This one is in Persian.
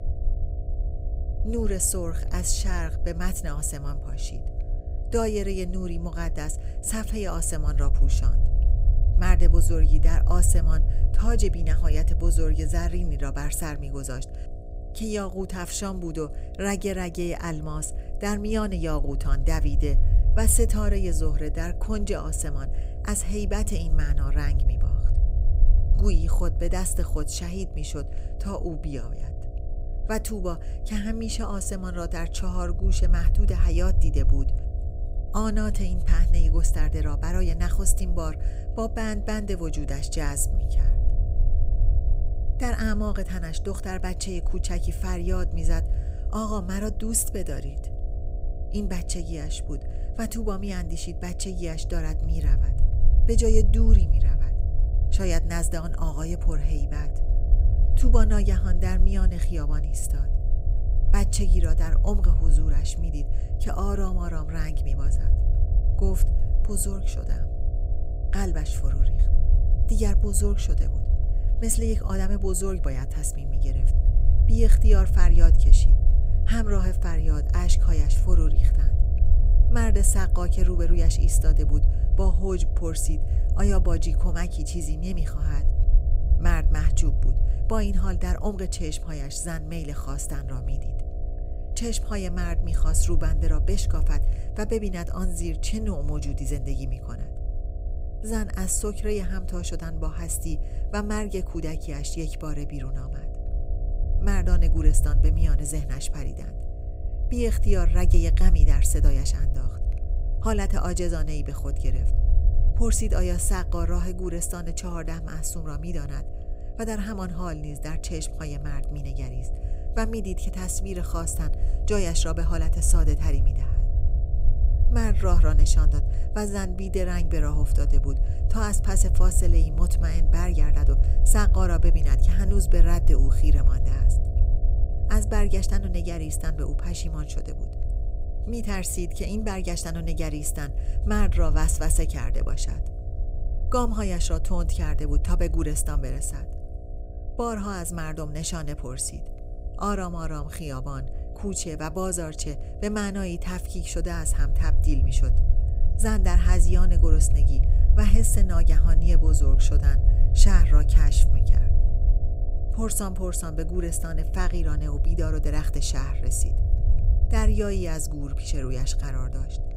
نور سرخ از شرق به متن آسمان پاشید. دایره نوری مقدس صفحه آسمان را پوشاند. مرد بزرگی در آسمان تاج بینهایت نهایت بزرگ زرینی را بر سر می گذاشت که یاقوت افشان بود و رگ رگه الماس در میان یاقوتان دویده و ستاره زهره در کنج آسمان از حیبت این معنا رنگ می باخت. گویی خود به دست خود شهید میشد تا او بیاید و توبا که همیشه آسمان را در چهار گوش محدود حیات دیده بود آنات این پهنه گسترده را برای نخستین بار با بند بند وجودش جذب می کرد. در اعماق تنش دختر بچه کوچکی فریاد میزد آقا مرا دوست بدارید. این بچگیاش بود و توبا می اندیشید بچگیش دارد می رود. به جای دوری می رود. شاید نزد آن آقای پرهیبت تو با ناگهان در میان خیابان ایستاد بچگی را در عمق حضورش میدید که آرام آرام رنگ میبازد گفت بزرگ شدم قلبش فرو ریخت دیگر بزرگ شده بود مثل یک آدم بزرگ باید تصمیم می گرفت. بی اختیار فریاد کشید. همراه فریاد عشقهایش فرو ریختند. مرد سقا که روبرویش ایستاده بود با حجب پرسید آیا باجی کمکی چیزی نمیخواهد مرد محجوب بود با این حال در عمق چشمهایش زن میل خواستن را میدید چشمهای مرد میخواست روبنده را بشکافد و ببیند آن زیر چه نوع موجودی زندگی میکند زن از سکره همتا شدن با هستی و مرگ کودکیش یک بار بیرون آمد مردان گورستان به میان ذهنش پریدند بی اختیار رگه غمی در صدایش انداخت. حالت آجزانه ای به خود گرفت. پرسید آیا سقا راه گورستان چهارده معصوم را می داند و در همان حال نیز در چشمهای مرد می نگریست و می دید که تصویر خواستن جایش را به حالت ساده تری می دهد. مرد راه را نشان داد و زن بید رنگ به راه افتاده بود تا از پس فاصله ای مطمئن برگردد و سقا را ببیند که هنوز به رد او خیره مانده است. از برگشتن و نگریستن به او پشیمان شده بود. می ترسید که این برگشتن و نگریستن مرد را وسوسه کرده باشد. گامهایش را تند کرده بود تا به گورستان برسد. بارها از مردم نشانه پرسید. آرام آرام خیابان، کوچه و بازارچه به معنایی تفکیک شده از هم تبدیل می شد. زن در هزیان گرسنگی و حس ناگهانی بزرگ شدن شهر را کشف میکرد. پرسان پرسان به گورستان فقیرانه و بیدار و درخت شهر رسید. دریایی از گور پیش رویش قرار داشت.